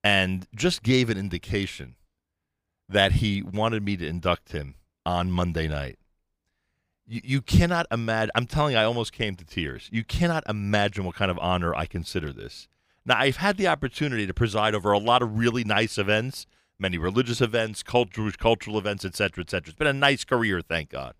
and just gave an indication that he wanted me to induct him on monday night, you, you cannot imagine, i'm telling you, i almost came to tears. you cannot imagine what kind of honor i consider this. now, i've had the opportunity to preside over a lot of really nice events, many religious events, cult- cultural events, etc., cetera, etc. Cetera. it's been a nice career, thank god.